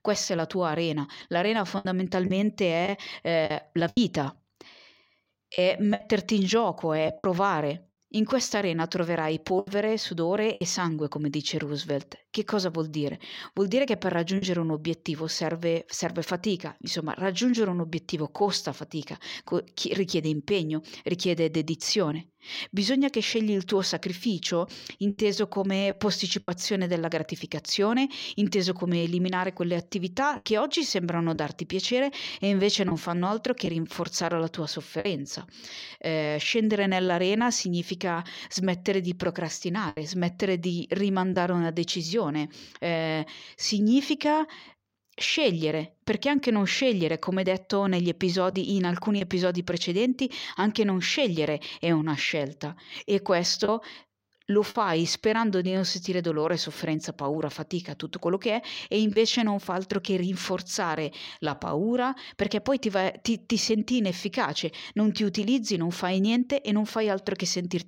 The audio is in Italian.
questa è la tua arena, l'arena fondamentalmente è eh, la vita, è metterti in gioco, è provare, in questa arena troverai polvere, sudore e sangue, come dice Roosevelt. Che cosa vuol dire? Vuol dire che per raggiungere un obiettivo serve, serve fatica, insomma raggiungere un obiettivo costa fatica, richiede impegno, richiede dedizione. Bisogna che scegli il tuo sacrificio inteso come posticipazione della gratificazione, inteso come eliminare quelle attività che oggi sembrano darti piacere e invece non fanno altro che rinforzare la tua sofferenza. Eh, scendere nell'arena significa smettere di procrastinare, smettere di rimandare una decisione. Eh, significa scegliere, perché anche non scegliere, come detto negli episodi in alcuni episodi precedenti, anche non scegliere è una scelta e questo lo fai sperando di non sentire dolore, sofferenza, paura, fatica, tutto quello che è, e invece non fa altro che rinforzare la paura perché poi ti, va, ti, ti senti inefficace, non ti utilizzi, non fai niente e non fai altro che